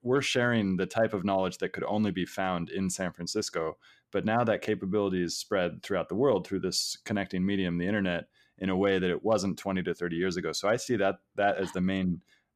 we're sharing the type of knowledge that could only be found in San Francisco. But now that capability is spread throughout the world through this connecting medium, the internet, in a way that it wasn't 20 to 30 years ago. So I see that that as the main